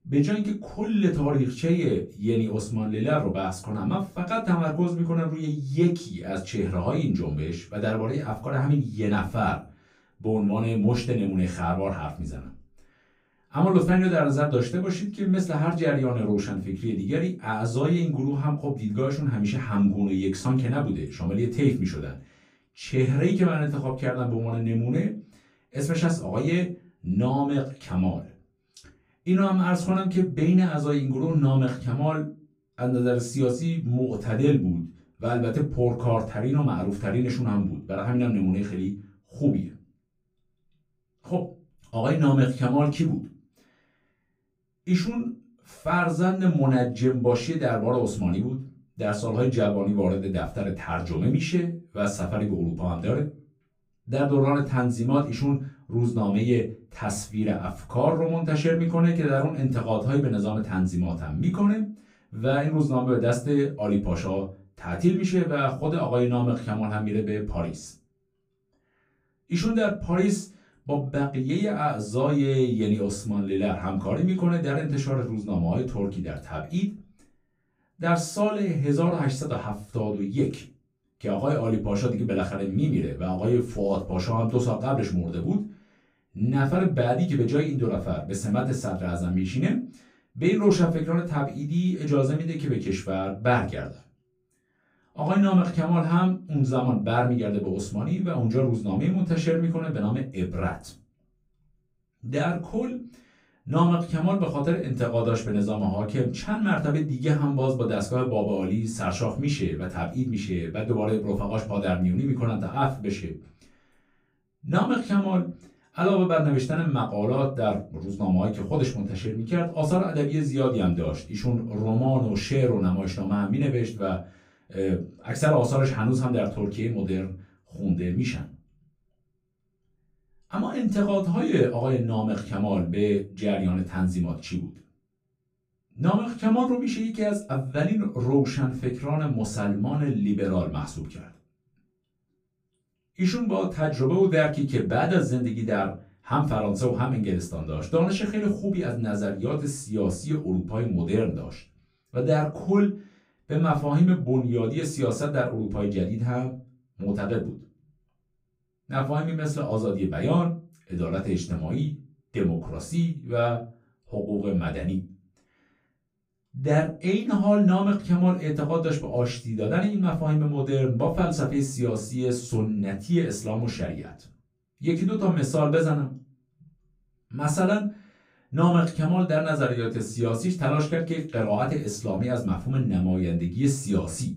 به جای اینکه کل تاریخچه یعنی اسمان لیلر رو بحث کنم من فقط تمرکز میکنم روی یکی از چهره های این جنبش و درباره افکار همین یه نفر به عنوان مشت نمونه خروار حرف میزنم اما لطفا رو در نظر داشته باشید که مثل هر جریان روشن فکری دیگری اعضای این گروه هم خب دیدگاهشون همیشه همگون و یکسان که نبوده شامل یه طیف میشدن چهره ای که من انتخاب کردم به عنوان نمونه اسمش از آقای نامق کمال اینو هم ارز کنم که بین اعضای این گروه نامق کمال از نظر سیاسی معتدل بود و البته پرکارترین و معروفترینشون هم بود برای همین هم نمونه خیلی خوبیه خب آقای نامق کمال کی بود؟ ایشون فرزند منجم باشی دربار عثمانی بود در سالهای جوانی وارد دفتر ترجمه میشه و سفری به اروپا هم داره در دوران تنظیمات ایشون روزنامه تصویر افکار رو منتشر میکنه که در اون انتقادهایی به نظام تنظیمات هم میکنه و این روزنامه به دست آلی پاشا تعطیل میشه و خود آقای نامق کمال هم میره به پاریس ایشون در پاریس با بقیه اعضای یعنی عثمان لیلر همکاری میکنه در انتشار روزنامه های ترکی در تبعید در سال 1871 که آقای آلی پاشا دیگه بالاخره میمیره و آقای فؤاد پاشا هم دو سال قبلش مرده بود نفر بعدی که به جای این دو نفر به سمت صدر اعظم میشینه به این روشنفکران تبعیدی اجازه میده که به کشور برگردن آقای نامق کمال هم اون زمان برمیگرده به عثمانی و اونجا روزنامه منتشر میکنه به نام عبرت در کل نامق کمال به خاطر انتقاداش به نظام حاکم چند مرتبه دیگه هم باز با دستگاه باب عالی سرشاخ میشه و تبعید میشه و دوباره رفقاش پادرمیونی میکنن تا عفو بشه نامق کمال علاوه بر نوشتن مقالات در روزنامه هایی که خودش منتشر می کرد آثار ادبی زیادی هم داشت ایشون رمان و شعر و نمایشنامه هم مینوشت و اکثر آثارش هنوز هم در ترکیه مدرن خونده میشن. اما انتقادهای آقای نامق کمال به جریان تنظیمات چی بود؟ نامق کمال رو میشه یکی از اولین روشنفکران مسلمان لیبرال محسوب کرد. ایشون با تجربه و درکی که بعد از زندگی در هم فرانسه و هم انگلستان داشت دانش خیلی خوبی از نظریات سیاسی اروپای مدرن داشت و در کل به مفاهیم بنیادی سیاست در اروپای جدید هم معتقد بود مفاهیمی مثل آزادی بیان عدالت اجتماعی دموکراسی و حقوق مدنی در عین حال نامق کمال اعتقاد داشت به آشتی دادن این مفاهیم مدرن با فلسفه سیاسی سنتی اسلام و شریعت یکی دو تا مثال بزنم مثلا نامق کمال در نظریات سیاسیش تلاش کرد که قرائت اسلامی از مفهوم نمایندگی سیاسی